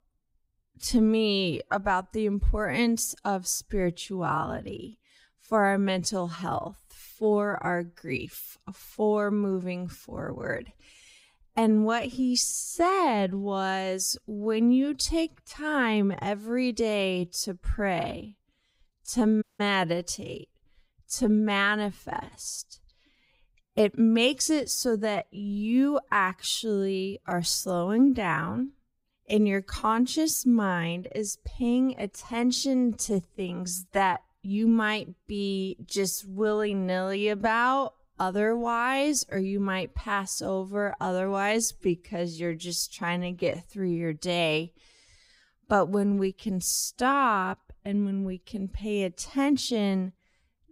to me about the importance of spirituality for our mental health for our grief for moving forward and what he said was when you take time every day to pray to meditate to manifest it makes it so that you actually are slowing down and your conscious mind is paying attention to things that you might be just willy-nilly about otherwise or you might pass over otherwise because you're just trying to get through your day but when we can stop and when we can pay attention